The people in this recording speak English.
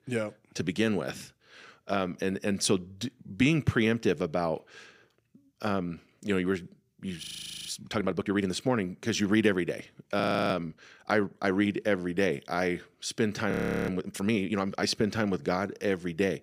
yeah. to begin with. Um, and and so d- being preemptive about, um, you know, you were. You are talking about a book you're reading this morning? Because you read every day. Um, I I read every day. I spend time with. For me, you know, I'm, I spend time with God every day.